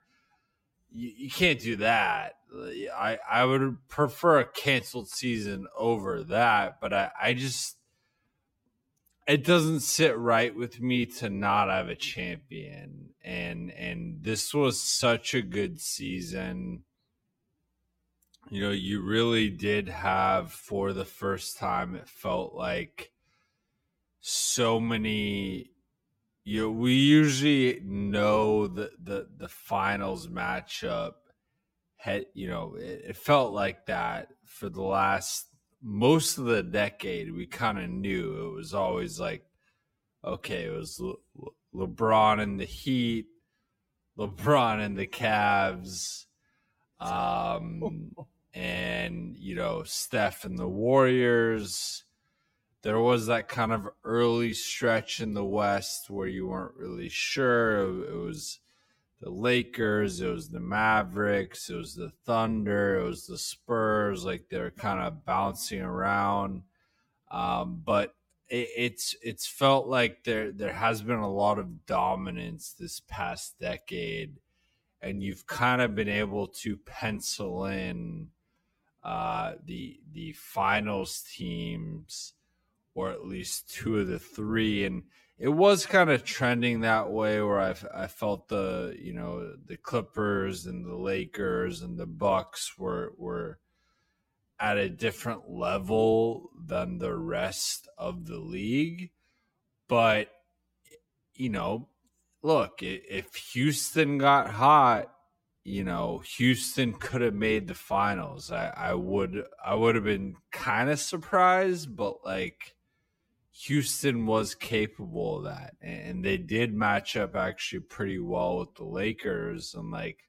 you, you can't do that I, I would prefer a canceled season over that but I, I just it doesn't sit right with me to not have a champion and and this was such a good season you know you really did have for the first time it felt like so many you know, we usually know that the, the finals matchup had you know it, it felt like that for the last most of the decade we kind of knew it was always like okay it was Le- lebron in the heat lebron in the Cavs, Um and you know Steph and the Warriors, there was that kind of early stretch in the West where you weren't really sure it was the Lakers, it was the Mavericks, it was the Thunder, it was the Spurs, like they're kind of bouncing around. Um, but it's it's felt like there there has been a lot of dominance this past decade, and you've kind of been able to pencil in uh the the finals teams or at least two of the three, and it was kind of trending that way where I, I felt the you know the Clippers and the Lakers and the Bucks were were. At a different level than the rest of the league, but you know, look, if Houston got hot, you know, Houston could have made the finals. I, I would, I would have been kind of surprised, but like, Houston was capable of that, and they did match up actually pretty well with the Lakers. And like,